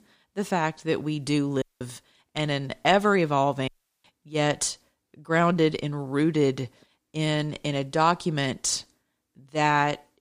the fact that we do live in an ever evolving, yet grounded and rooted in, in a document. That